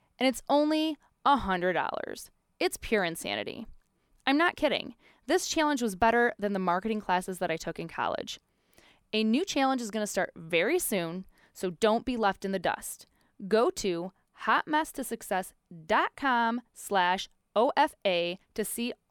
and it's only a hundred dollars. It's pure insanity. I'm not kidding. This challenge was better than the marketing classes that I took in college. A new challenge is going to start very soon, so don't be left in the dust. Go to slash OFA to see